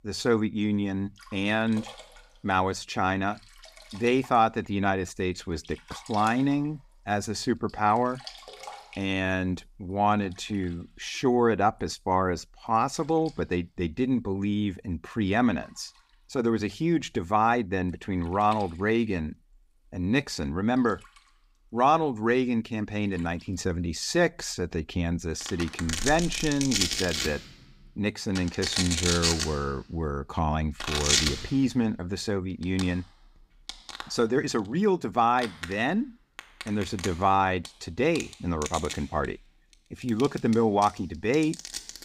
the Soviet Union and Maoist China. They thought that the United States was declining as a superpower and wanted to shore it up as far as possible, but they they didn't believe in preeminence. So, there was a huge divide then between Ronald Reagan and Nixon. Remember, Ronald Reagan campaigned in 1976 at the Kansas City Convention. He said that Nixon and Kissinger were, were calling for the appeasement of the Soviet Union. So, there is a real divide then, and there's a divide today in the Republican Party. If you look at the Milwaukee debate,